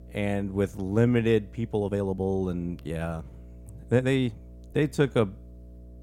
and with limited people available and yeah they they took a